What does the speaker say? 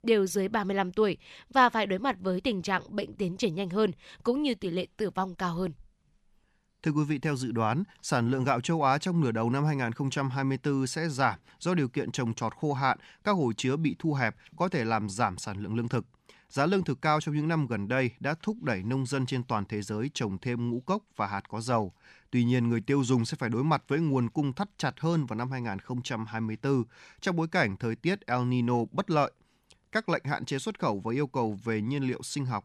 đều dưới 35 tuổi và phải đối mặt với tình trạng bệnh tiến triển nhanh hơn cũng như tỷ lệ tử vong cao hơn. Thưa quý vị, theo dự đoán, sản lượng gạo châu Á trong nửa đầu năm 2024 sẽ giảm do điều kiện trồng trọt khô hạn, các hồ chứa bị thu hẹp có thể làm giảm sản lượng lương thực. Giá lương thực cao trong những năm gần đây đã thúc đẩy nông dân trên toàn thế giới trồng thêm ngũ cốc và hạt có dầu. Tuy nhiên, người tiêu dùng sẽ phải đối mặt với nguồn cung thắt chặt hơn vào năm 2024 trong bối cảnh thời tiết El Nino bất lợi, các lệnh hạn chế xuất khẩu và yêu cầu về nhiên liệu sinh học